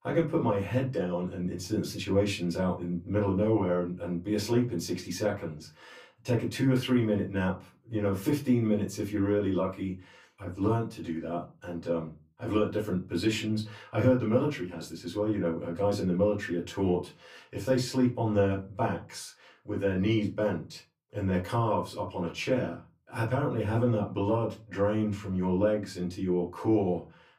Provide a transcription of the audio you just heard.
I can put my head down and in certain situations out in the middle of nowhere and, and be asleep in 60 seconds. Take a two or three minute nap, you know, 15 minutes if you're really lucky. I've learned to do that. And um, I've learned different positions. I heard the military has this as well. You know, uh, guys in the military are taught if they sleep on their backs with their knees bent, and their calves up on a chair. Apparently, having that blood drain from your legs into your core